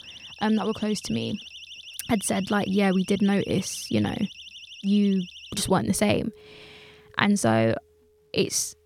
um, that were close to me had said like yeah we did notice you know you just weren't the same and so it's